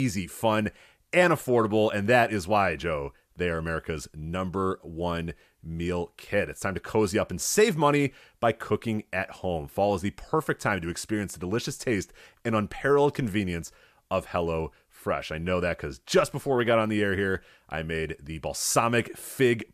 fun, and affordable. And that is why Joe, they are America's number one meal kit. It's time to cozy up and save money by cooking at home. Fall is the perfect time to experience the delicious taste and unparalleled convenience of Hello fresh i know that cuz just before we got on the air here I made the balsamic fig